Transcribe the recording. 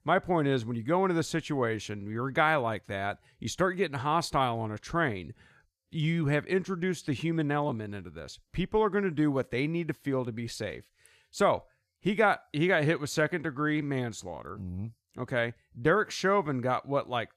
My point is, when you go into the situation, you're a guy like that. You start getting hostile on a train. You have introduced the human element into this. People are going to do what they need to feel to be safe. So he got he got hit with second degree manslaughter. Mm-hmm. Okay, Derek Chauvin got what like